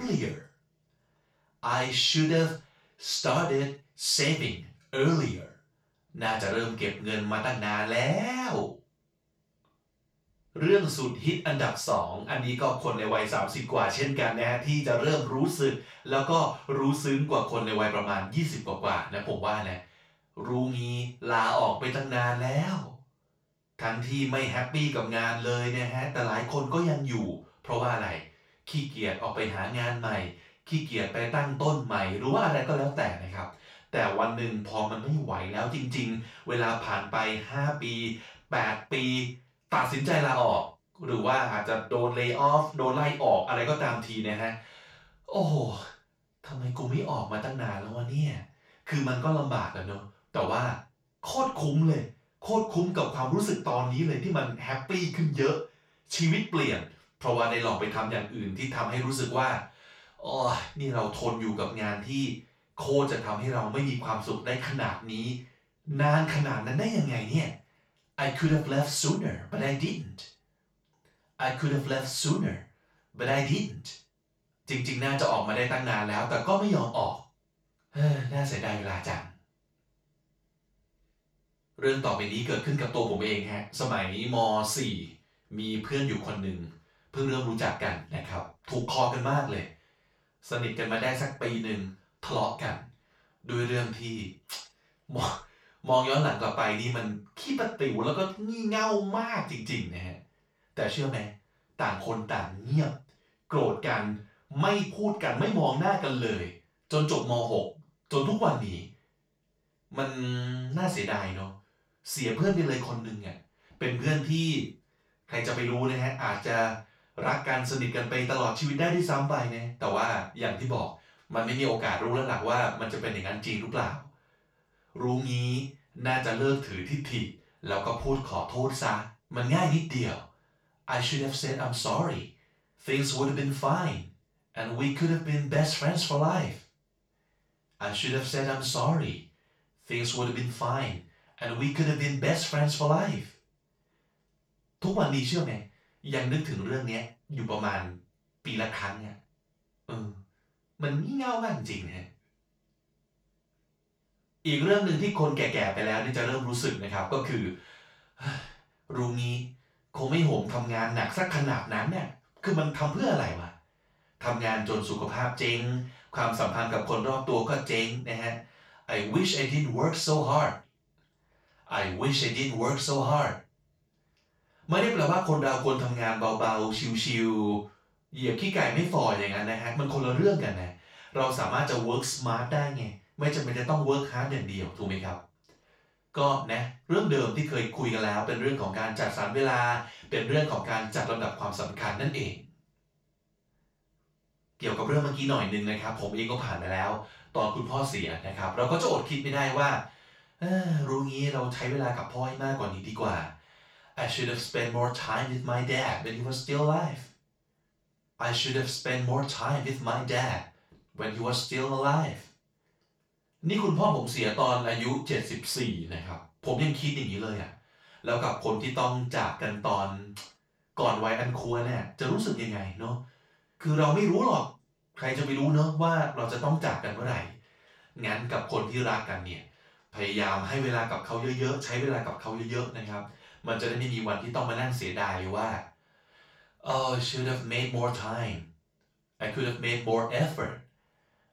I should have started saving earlier น่าจะเริ่มเก็บเงินมาตั้งนานแล้วเรื่องสุดฮิตอันดับสองอันนี้ก็คนในวัย30กว่าเช่นกันนะฮะที่จะเริ่มรู้สึกแล้วก็รู้ซึ้งกว่าคนในวัยประมาณ20กว่ากว่านะผมว่านะรู้งี้ลาออกไปตั้งนานแล้วทั้งที่ไม่แฮปปี้กับงานเลยนะฮะแต่หลายคนก็ยังอยู่เพราะว่าอะไรขี้เกียจออกไปหางานใหม่ขี้เกียจไปตั้งต้นใหม่หรือว่าอะไรก็แล้วแต่นะครับแต่วันหนึ่งพอมันไม่ไหวแล้วจริงๆเวลาผ่านไปหปี8ปีตัดสินใจลาออกหรือว่าอาจจะโดนเลิกออฟโดนไล่ออกอะไรก็ตามทีนะฮะโอ้ทำไมกูไม่ออกมาตั้งนานแล้ววะเนี่ยคือมันก็ลำบากแหละเนาะแต่ว่าโคตรคุ้มเลยโคตรคุ้มกับความรู้สึกตอนนี้เลยที่มันแฮปปี้ขึ้นเยอะชีวิตเปลี่ยนเพราะว่าได้ลองไปทำอย่างอื่นที่ทำให้รู้สึกว่าออนี่เราทนอยู่กับงานที่โคตรจะทำให้เราไม่มีความสุขได้ขนาดนี้นานขนาดนั้นได้ยังไงเนี่ย I could have left sooner but I didn't. I could have left sooner but I didn't. จริงๆน่าจะออกมาได้ตั้งนานแล้วแต่ก็ไม่ยอมออกเอน่าเสียดายเวลาจังเรื่องต่อไปนี้เกิดขึ้นกับตัวผมเองฮะสมัยม .4 มีเพื่อนอยู่คนหนึ่งเพิ่งเริ่มรู้จักกันนะครับถูกคอกันมากเลยสนิทกันมาได้สักปีหนึ่งทะเลาะกันด้วยเรื่องทีม่มองย้อนหลังกลับไปนี่มันทีปติวแล้วก็งี่เง่ามากจริงๆนะฮะแต่เชื่อไหมต่างคนต่างเงียบโกรธกันไม่พูดกันไม่มองหน้ากันเลยจนจบมหกจนทุกวันนี้มันน่าเสียดายเนาะเสียเพื่อน,ปนไปเลยคนหนึ่งอ่ะเป็นเพื่อนที่ใครจะไปรู้นะฮะอาจจะรักกันสนิทกันไปตลอดชีวิตได้ด้วยซ้ำไปนะแต่ว่าอย่างที่บอกมันไม่มีโอกาสรู้แล้วละ่ะว่ามันจะเป็นอย่างนั้นจริงหรือเปล่ารู้งี้น่าจะเลิกถือทิฐิแล้วก็พูดขอโทษซะมันง่ายนิดเดียว I should have said I'm sorry things would have been fine and we could have been best friends for life I should have said I'm sorry things would have been fine and we could have been best friends for life ทุกวันนี้เชื่อไหมยังนึกถึงเรื่องนี้อยู่ประมาณปีละครั้งอ่ะเออมันงี่เง่ามากจริงนะฮะอีกเรื่องหนึ่งที่คนแก่ๆไปแล้วนี่จะเริ่มรู้สึกนะครับก็คือรู้งี้คงไม่โหมทำงานหนักสักขนาดนั้นเนะ่ยคือมันทำเพื่ออะไรวะทำงานจนสุขภาพเจ๊งความสัมพันธ์กับคนรอบตัวก็เจ๊งนะฮะ I wish I didn't work so hard I wish I didn't work so hard ไม่ได้แปลว,ว่าคนเราควรทำงานเบาๆชิวๆเหยียบขี้ไก่ไม่ฟออย่างนั้นนะฮะมันคนละเรื่องกันนะเราสามารถจะ work smart ได้ไงไม่จำเป็นจะต้องเ work าร์ดอย่างเดียวถูกไหมครับก็นะเรื่องเดิมที่เคยคุยกันแล้วเป็นเรื่องของการจัดสรรเวลาเป็นเรื่องของการจัดลําดับความสําคัญนั่นเองเกี่ยวกับเรื่องเมื่อกี้หน่อยหนึ่งนะครับผมเองก็ผ่านมาแล้วตอนคุณพ่อเสียนะครับเราก็จะอดคิดไม่ได้ว่ารู้งี้เราใช้เวลากับพ่อให้มากกว่านี้ดีกว่า I should have spent more time with my dad when he was still alive I should have spent more time with my dad when he was still alive นี่คุณพ่อผมเสียตอนอายุเจสิบนะครับผมยังคิดอย่างนี้เลยอ่ะแล้วกับคนที่ต้องจากกันตอนก่อนวัยอันควรเนี่ยจะรู้สึกยังไงเนาะคือเราไม่รู้หรอกใครจะไปรู้เนาะว่าเราจะต้องจากกันเมื่อไหร่งั้นกับคนที่รักกันเนี่ยพยายามให้เวลากับเขาเยอะๆใช้เวลากับเขาเยอะๆนะครับมันจะได้ไม่มีวันที่ต้องมานั่งเสียดายเลยว่า oh should have made more time I could have made more effort